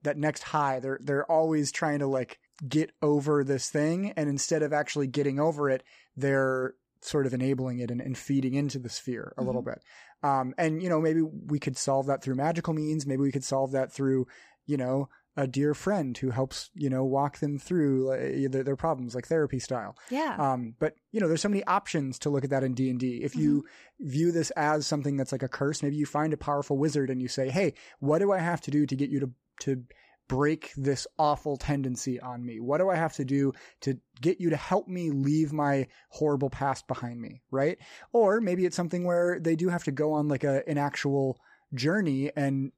that next high. They're, they're always trying to like get over this thing. And instead of actually getting over it, they're sort of enabling it and, and feeding into the sphere a mm-hmm. little bit. Um, and you know, maybe we could solve that through magical means. Maybe we could solve that through, you know, a dear friend who helps, you know, walk them through their problems like therapy style. Yeah. Um, but you know, there's so many options to look at that in D and D. If mm-hmm. you view this as something that's like a curse, maybe you find a powerful wizard and you say, Hey, what do I have to do to get you to, to break this awful tendency on me? What do I have to do to get you to help me leave my horrible past behind me? Right. Or maybe it's something where they do have to go on like a, an actual, Journey and